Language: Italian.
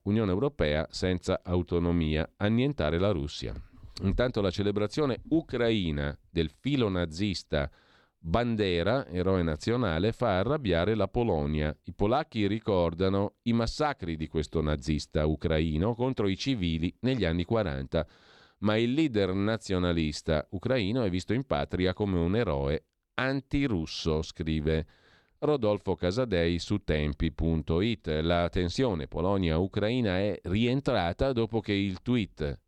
Unione Europea senza autonomia, annientare la Russia. Intanto la celebrazione ucraina del filo nazista. Bandera, eroe nazionale, fa arrabbiare la Polonia. I polacchi ricordano i massacri di questo nazista ucraino contro i civili negli anni 40, ma il leader nazionalista ucraino è visto in patria come un eroe anti-russo, scrive Rodolfo Casadei su tempi.it. La tensione Polonia-Ucraina è rientrata dopo che il tweet